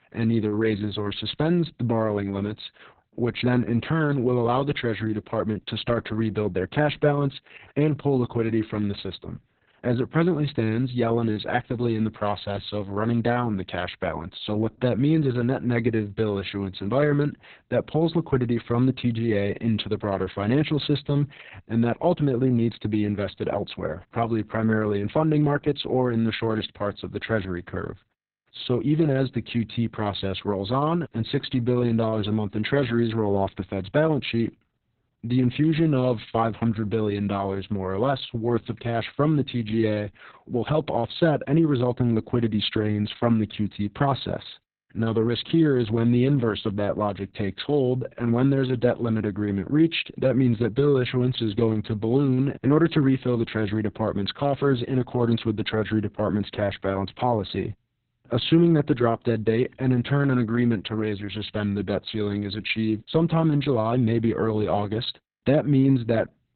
and either raises or suspends the borrowing limits, which then in turn will allow the Treasury Department to start to rebuild their cash balance and pull liquidity from the system. As it presently stands, Yellen is actively in the process of running down the cash balance. So, what that means is a net negative bill issuance environment that pulls liquidity from the TGA into the broader financial system and that ultimately needs to be invested elsewhere, probably primarily in funding markets or in the shortest parts of the treasury curve. So, even as the QT process rolls on and $60 billion a month in treasuries roll off the Fed's balance sheet, the infusion of $500 billion, more or less, worth of cash from the TGA will help offset any resulting liquidity strains from the QT process. Now, the risk here is when the inverse of that logic takes hold, and when there's a debt limit agreement reached, that means that bill issuance is going to balloon in order to refill the Treasury Department's coffers in accordance with the Treasury Department's cash balance policy. Assuming that the drop dead date and in turn an agreement to raise or suspend the debt ceiling is achieved sometime in July, maybe early August, that means that